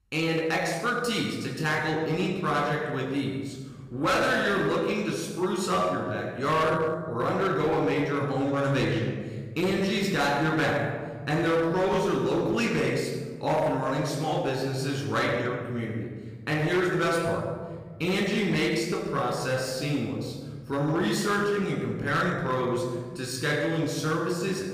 and expertise to tackle any project with ease. Whether you're looking to spruce up your backyard or undergo a major home renovation, Angie's got your back, and their pros are locally based, often running small businesses right in your community. And here's the best part Angie makes the process seamless from researching and comparing pros to scheduling services